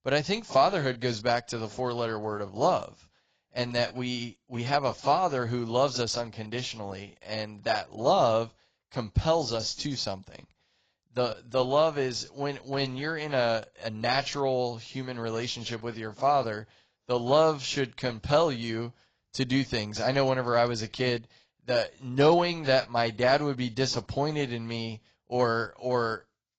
But I think fatherhood goes back to the four letter word of love and that we we have a father who loves us unconditionally and that love compels us to something. The the love is when when you're in a, a natural human relationship with your father, the love should compel you to do things. I know whenever I was a kid, the knowing that my dad would be disappointed in me or or